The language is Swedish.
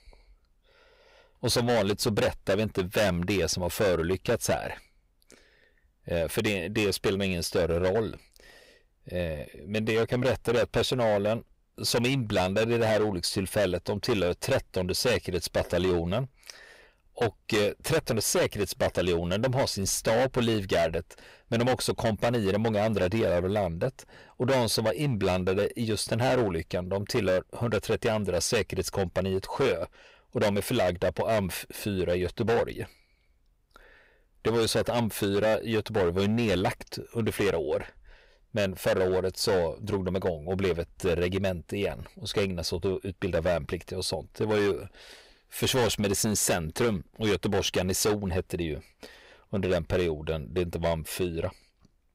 Och Som vanligt så berättar vi inte vem det är som har förolyckats här. För det, det spelar ingen större roll. Men det jag kan berätta är att personalen som är inblandade i det här olyckstillfället, de tillhör 13 säkerhetsbataljonen. Och 13 säkerhetsbataljonen, de har sin stab på livgardet, men de har också kompanier i många andra delar av landet. Och de som var inblandade i just den här olyckan, de tillhör 132 säkerhetskompaniet Sjö och de är förlagda på AMF 4 i Göteborg. Det var ju så att Amp 4 i Göteborg var ju nedlagt under flera år. Men förra året så drog de igång och blev ett regemente igen och ska ägna sig åt att utbilda värnpliktiga och sånt. Det var ju Försvarsmedicinskt centrum och Göteborgs garnison hette det ju under den perioden det inte Amp 4.